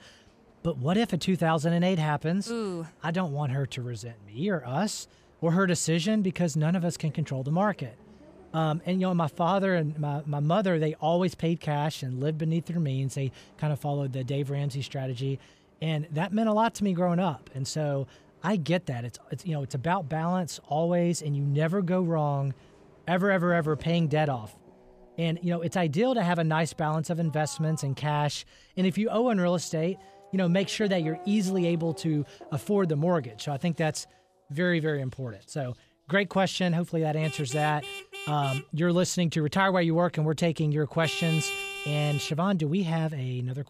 But what if a 2008 happens? Ooh. I don't want her to resent me or us or her decision because none of us can control the market. Um, and, you know, my father and my, my mother, they always paid cash and lived beneath their means. They kind of followed the Dave Ramsey strategy. And that meant a lot to me growing up. And so I get that. It's, it's, you know, it's about balance always. And you never go wrong, ever, ever, ever paying debt off. And, you know, it's ideal to have a nice balance of investments and cash. And if you owe in real estate... You know, make sure that you're easily able to afford the mortgage. So I think that's very, very important. So, great question. Hopefully, that answers that. Um, you're listening to Retire While You Work, and we're taking your questions. And Siobhan, do we have a, another